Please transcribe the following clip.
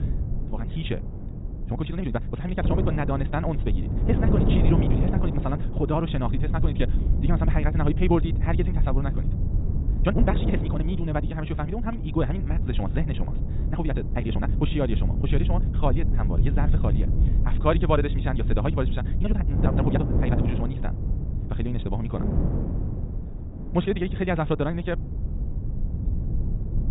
واقعا هیچه شما کلی چیزو نمیدونید و واسه همینه که اصلا شما باید با ندانستن اونس بگیرید حس نکنید چیزی رو میدونید حس نکنید مثلا خدا رو شناختید حس نکنید که دیگه مثلا به حقیقت نهایی پی بردید هرگز این تصور رو نکنید چون اون بخشی که حس میکنه میدونه و دیگه همه رو فهمیده اون همین ایگو همین مغز شما ذهن شماست نه هویت حقیقی شما نه هوشیاری شما هوشیاری شما خالی همواره یه ظرف خالیه افکاری که واردش میشن یا صداهایی که واردش میشن اینا جز در, هویت و حقیقت وجود شما نیستن و خیلی این اشتباهو میکنن مشکل دیگه ای که خیلی از افراد دارن اینه که